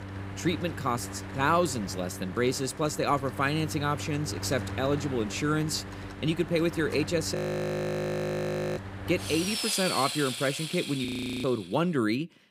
Treatment costs thousands less than braces, plus, they offer financing options, accept eligible insurance, and you could pay with your HSA, Get eighty percent off your impression kit when you code Wondery